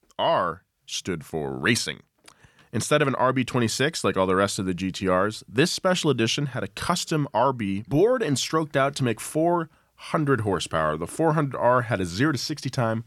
R stood for racing. Instead of an RB26, like all the rest of the GTRs, this special edition had a custom RB bored and stroked out to make 400 horsepower. The 400R had a zero to 60 time